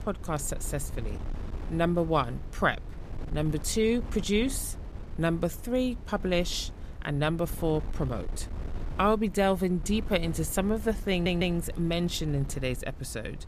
successfully. Number one, prep. Number two, produce. Number three, publish. And number four, promote. I'll be delving deeper into some of the things mentioned in today's episode.